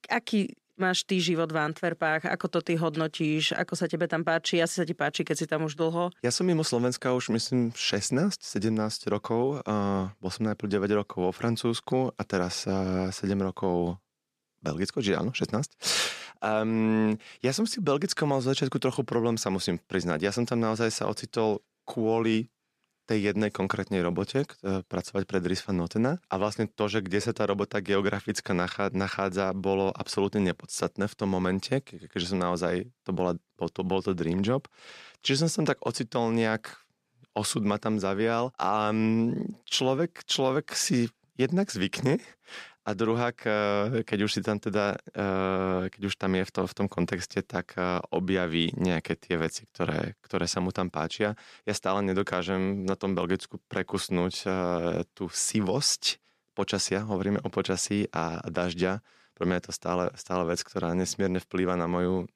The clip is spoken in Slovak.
Aký máš ty život v Antwerpách? Ako to ty hodnotíš? Ako sa tebe tam páči? Asi sa ti páči, keď si tam už dlho? Ja som mimo Slovenska už myslím 16-17 rokov. Bol som najprv 9 rokov vo Francúzsku a teraz 7 rokov v Belgickom, áno, 16 Um, ja som si v Belgicku mal z začiatku trochu problém, sa musím priznať. Ja som tam naozaj sa ocitol kvôli tej jednej konkrétnej robote, je pracovať pre Drispha Notena. a vlastne to, že kde sa tá robota geografická nachádza, bolo absolútne nepodstatné v tom momente, keďže som naozaj, to, bola, to bol to Dream Job. Čiže som sa tam tak ocitol nejak, osud ma tam zavial a um, človek, človek si jednak zvykne. A druhá, keď už si tam teda, keď už tam je v tom, v tom kontexte, tak objaví nejaké tie veci, ktoré, ktoré, sa mu tam páčia. Ja stále nedokážem na tom Belgicku prekusnúť tú sivosť počasia, hovoríme o počasí a dažďa. Pre mňa je to stále, stále vec, ktorá nesmierne vplýva na moju,